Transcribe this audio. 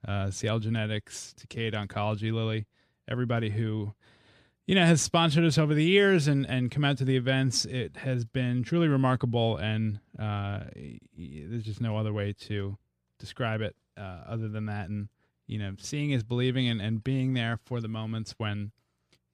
uh, CL Genetics, Decade Oncology, Lily, everybody who you know has sponsored us over the years and, and come out to the events. It has been truly remarkable, and uh, there's just no other way to describe it uh, other than that. And you know, seeing is believing, and, and being there for the moments when